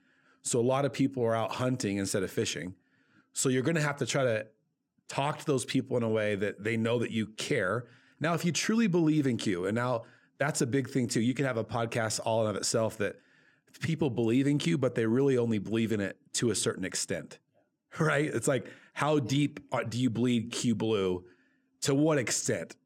So a lot of people are out hunting instead of fishing. So you're going to have to try to. Talk to those people in a way that they know that you care. Now, if you truly believe in Q, and now that's a big thing too. You can have a podcast all in of itself that people believe in Q, but they really only believe in it to a certain extent, right? It's like how deep do you bleed Q blue? To what extent?